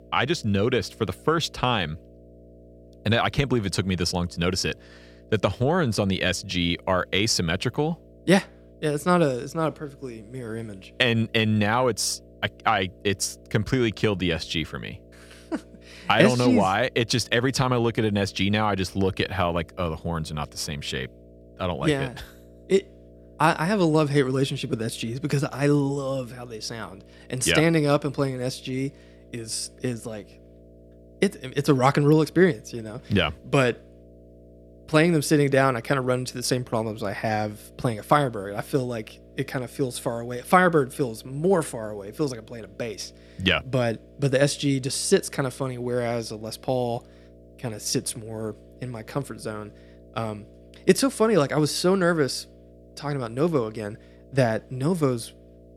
I just noticed for the first time and I can't believe it took me this long to notice it—that the horns on the SG are asymmetrical. Yeah, yeah, it's not a—it's not a perfectly mirror image. And and now it's I I it's completely killed the SG for me. I don't SGs. know why. It just every time I look at an SG now, I just look at how like oh the horns are not the same shape. I don't like yeah. it. It I have a love hate relationship with SGs because I love how they sound and standing yeah. up and playing an SG is is like. It, it's a rock and roll experience you know yeah but playing them sitting down i kind of run into the same problems i have playing a firebird i feel like it kind of feels far away firebird feels more far away It feels like i'm playing a bass yeah but but the sg just sits kind of funny whereas a les paul kind of sits more in my comfort zone um it's so funny like i was so nervous talking about novo again that novos